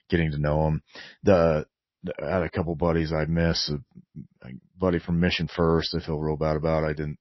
getting to know them. The, I had a couple buddies I miss. A, a buddy from Mission First, I feel real bad about. It. I didn't.